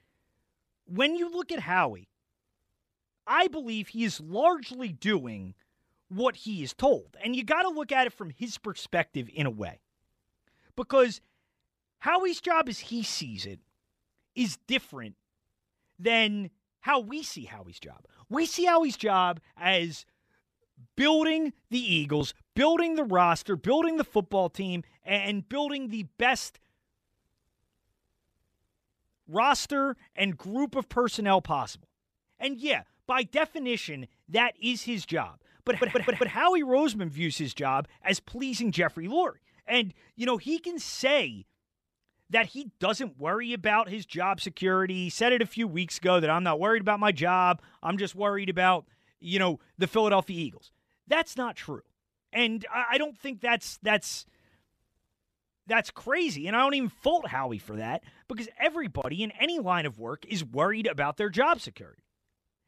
when you look at Howie, I believe he is largely doing what he is told. And you got to look at it from his perspective in a way. Because Howie's job as he sees it is different than how we see Howie's job. We see Howie's job as building the Eagles, building the roster, building the football team, and building the best roster and group of personnel possible. And yeah. By definition, that is his job. But Howie Roseman views his job as pleasing Jeffrey Lurie, and you know he can say that he doesn't worry about his job security. He said it a few weeks ago that I'm not worried about my job. I'm just worried about you know the Philadelphia Eagles. That's not true, and I don't think that's that's that's crazy. And I don't even fault Howie for that because everybody in any line of work is worried about their job security.